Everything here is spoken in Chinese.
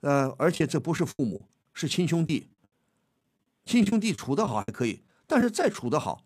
呃，而且这不是父母，是亲兄弟。亲兄弟处得好还可以，但是再处得好